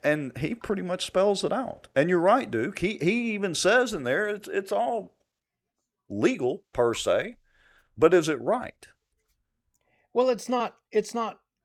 and he pretty much spells it out. And you're right, Duke. He he even says in there it's it's all legal per se, but is it right? Well, it's not. It's not